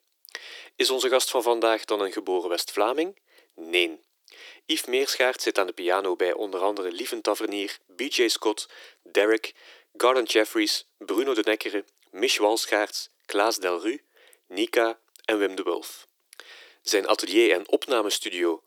Is onze gast van vandaag dan een geboren West-Vlaming? Nee. Yves Meerschaert zit aan de piano bij onder andere Lieven Tavernier, BJ Scott, Derek, Garden Jeffries, Bruno de Neckere, Mich Walschaerts, Klaas Del Rue, Nika en Wim de Wolf. Zijn atelier en opnamestudio,